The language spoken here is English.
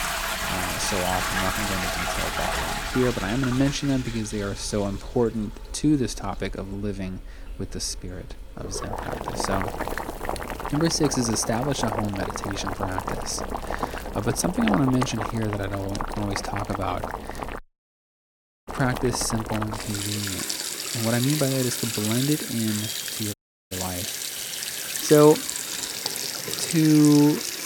uh, so often i'm not going to go into detail about them here but i am going to mention them because they are so important to this topic of living with the spirit of zen practice so number six is establish a home meditation practice uh, but something i want to mention here that i don't, don't always talk about practice simple and convenient and what i mean by that is to blend it in to your everyday life so to